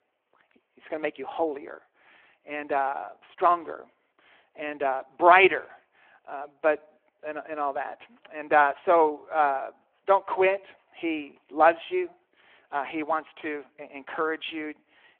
um, he's going to make you holier and uh, stronger. And uh, brighter, uh, but and, and all that. And uh, so, uh, don't quit. He loves you, uh, He wants to encourage you,